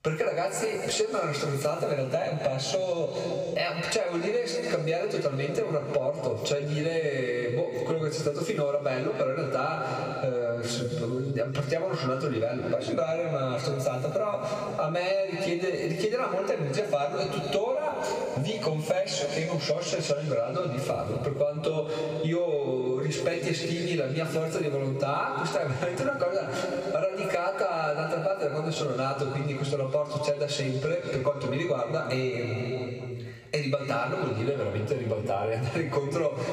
perché ragazzi sembra una stronzata ma in realtà è un passo cioè vuol dire cambiare totalmente un rapporto, cioè dire boh quello che c'è stato finora è bello però in realtà eh, portiamolo su un altro livello, può sembrare una stronzata però a me richiede, richiederà molta energia farlo e tuttora vi confesso che non so se sarò in grado di farlo per quanto io rispetti e stimi la mia forza di volontà, questa è veramente una cosa radicata d'altra parte da quando sono nato quindi questo rapporto c'è da sempre per quanto mi riguarda e... E ribaltarlo vuol dire veramente ribaltare, andare contro